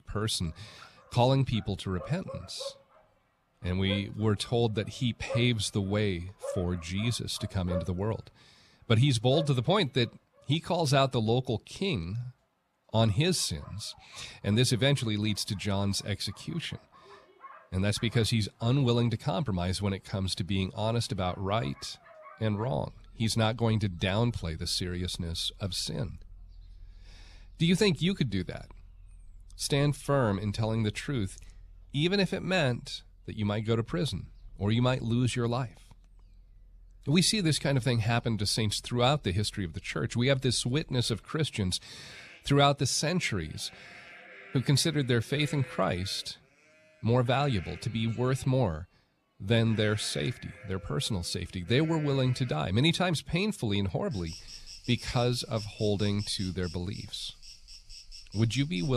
person calling people to repentance. And we were told that he paves the way for Jesus to come into the world. But he's bold to the point that he calls out the local king on his sins, and this eventually leads to John's execution. And that's because he's unwilling to compromise when it comes to being honest about right and wrong. He's not going to downplay the seriousness of sin. Do you think you could do that? Stand firm in telling the truth, even if it meant that you might go to prison or you might lose your life. We see this kind of thing happen to saints throughout the history of the church. We have this witness of Christians throughout the centuries who considered their faith in Christ more valuable, to be worth more. Than their safety, their personal safety. They were willing to die, many times painfully and horribly, because of holding to their beliefs. Would you be